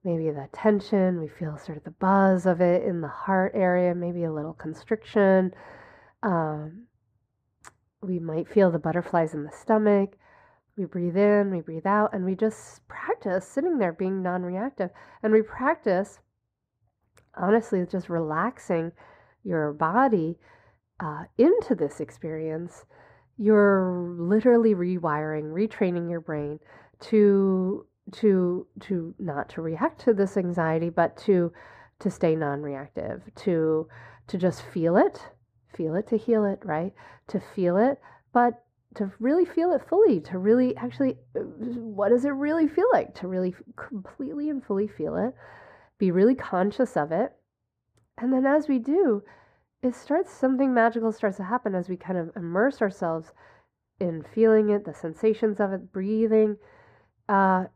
maybe the tension, we feel sort of the buzz of it in the heart area, maybe a little constriction. Um, we might feel the butterflies in the stomach. We breathe in, we breathe out, and we just practice sitting there being non reactive. And we practice, honestly, just relaxing your body uh, into this experience you're literally rewiring retraining your brain to to to not to react to this anxiety but to to stay non-reactive to to just feel it feel it to heal it right to feel it but to really feel it fully to really actually what does it really feel like to really completely and fully feel it be really conscious of it and then as we do it starts something magical starts to happen as we kind of immerse ourselves in feeling it the sensations of it breathing uh,